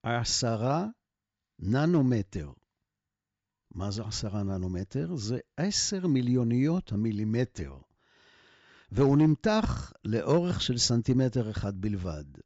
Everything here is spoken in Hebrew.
עשרה ננומטר. מה זה עשרה ננומטר? זה עשר מיליוניות המילימטר, והוא נמתח לאורך של סנטימטר אחד בלבד.